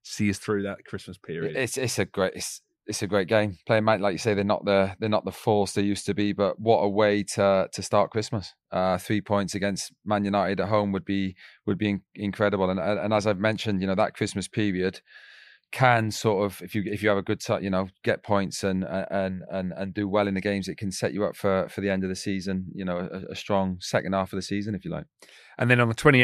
see us through that Christmas period. It's it's a great it's, it's a great game. Playing mate, like you say, they're not the they're not the force they used to be. But what a way to to start Christmas! Uh, three points against Man United at home would be would be incredible. And and as I've mentioned, you know that Christmas period. Can sort of if you if you have a good time you know get points and, and and and do well in the games it can set you up for for the end of the season you know a, a strong second half of the season if you like and then on the twenty